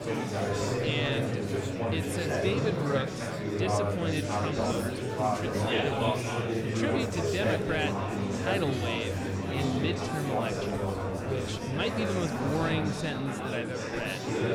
and it says David Brooks disappointed Trump voters will contri- con- contribute to Democrat title wave in midterm election. Which might be the most boring sentence that I've ever read,